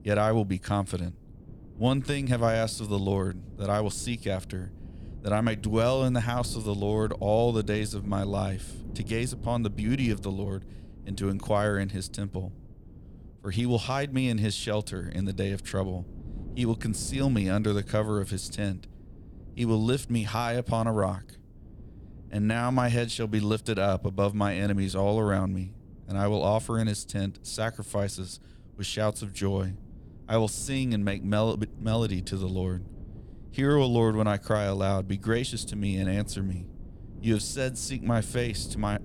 yet I will be confident. One thing have I asked of the Lord that I will seek after, that I may dwell in the house of the Lord all the days of my life, to gaze upon the beauty of the Lord and to inquire in his temple. For he will hide me in his shelter in the day of trouble. He will conceal me under the cover of his tent. He will lift me high upon a rock. And now my head shall be lifted up above my enemies all around me, and I will offer in his tent sacrifices with shouts of joy. I will sing and make melody to the Lord. Hear, O Lord, when I cry aloud. Be gracious to me and answer me. You have said, Seek my face. To my,